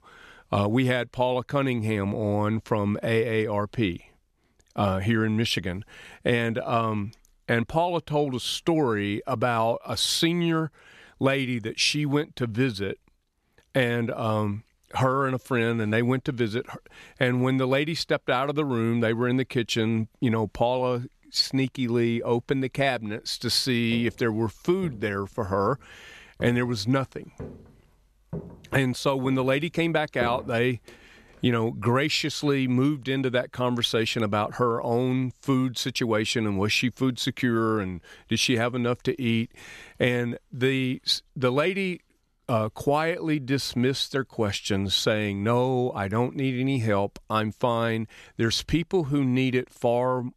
uh, we had Paula Cunningham on from AARP uh, here in Michigan, and, um, and Paula told a story about a senior lady that she went to visit, and um, her and a friend and they went to visit her and when the lady stepped out of the room, they were in the kitchen, you know Paula sneakily opened the cabinets to see if there were food there for her, and there was nothing. And so when the lady came back out they you know graciously moved into that conversation about her own food situation and was she food secure and did she have enough to eat and the the lady uh, quietly dismiss their questions, saying, "No, I don't need any help. I'm fine. There's people who need it far